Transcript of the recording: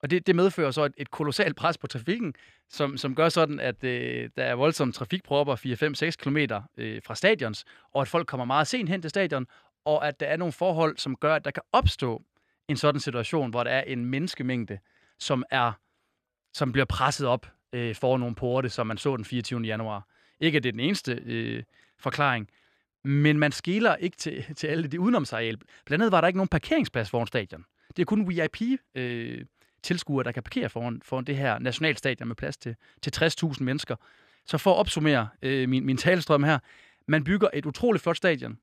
og det, det medfører så et, et kolossalt pres på trafikken, som, som gør sådan, at øh, der er voldsomme trafikpropper 4, 5, 6 kilometer øh, fra stadions, og at folk kommer meget sent hen til stadion, og at der er nogle forhold, som gør, at der kan opstå en sådan situation, hvor der er en menneskemængde, som er, som bliver presset op øh, for nogle porte, som man så den 24. januar. Ikke at det er den eneste øh, forklaring, men man skiller ikke til, til alle det udenomserial. Blandt andet var der ikke nogen parkeringsplads foran stadion. Det er kun VIP- øh, tilskuere, der kan parkere foran, foran det her nationalstadion med plads til, til 60.000 mennesker. Så for at opsummere øh, min, min talestrøm her, man bygger et utroligt flot stadion,